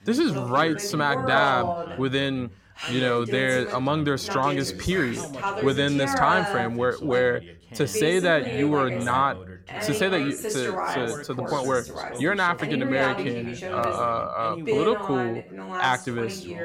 this is right smack dab within, you know, their among their strongest period within this time frame. Where, where to say that you are not to say that you to to to the point where you're an African American uh, uh, uh, political activist